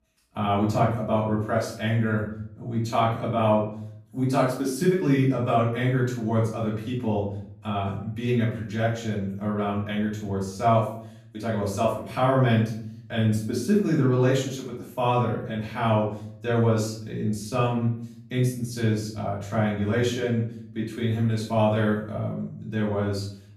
uh, we talk about repressed anger we talk about we talk specifically about anger towards other people uh, being a projection around anger towards self we talk about self-empowerment and specifically the relationship with the father and how there was in some instances uh, triangulation between him and his father um, there was